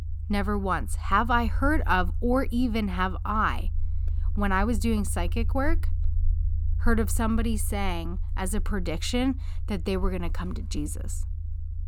never once have I heard of, or even have I, when I was doing psychic work. Heard of somebody saying as a prediction that they were going to come to Jesus.